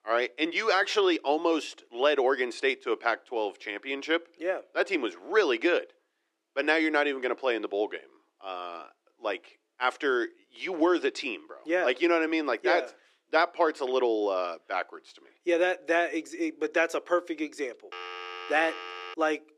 all right and you actually almost led oregon state to a pac 12 championship yeah that team was really good but now you're not even going to play in the bowl game Uh, like after you were the team bro yeah like you know what i mean like yeah. that that part's a little uh backwards to me yeah that that ex- but that's a perfect example that like